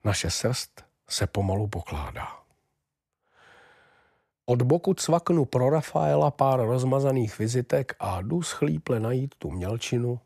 Naše srst se pomalu pokládá. Od boku cvaknu pro Rafaela pár rozmazaných vizitek a jdu schlíple najít tu mělčinu,